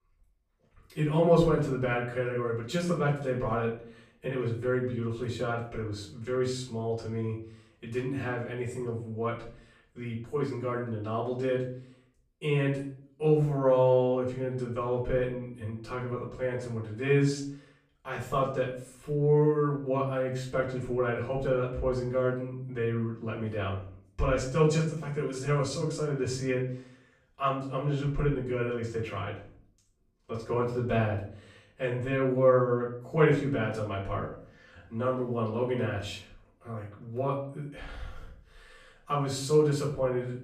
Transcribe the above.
It almost went into the bad category, but just the fact that they brought it and it was very beautifully shot, but it was very small to me. It didn't have anything of what the poison garden, the novel did. And Overall, if you're gonna develop it and, and talk about the plants and what it is, I thought that for what I expected for what I'd hoped out of that poison garden, they let me down. But I still just the fact that it was there I was so excited to see it.'m I'm, I'm just gonna put it in the good at least they tried. Let's go into the bad. And there were quite a few bads on my part. Number one, Logan Ash. I'm like what I was so disappointed